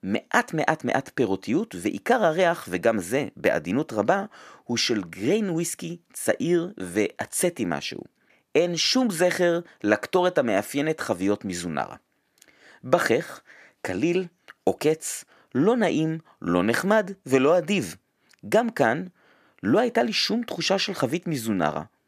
מעט מעט מעט פירותיות ועיקר הריח וגם זה בעדינות רבה הוא של גריין וויסקי צעיר ואצטי משהו אין שום זכר לקטור את המאפיינת חביות מזונרה. בכך, קליל, עוקץ, לא נעים, לא נחמד ולא אדיב. גם כאן, לא הייתה לי שום תחושה של חבית מזונרה.